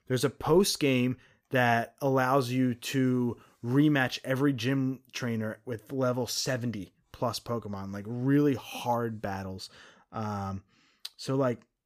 There's a post game that allows you to rematch every gym trainer with level seventy plus Pokemon, like really hard battles. Um, so like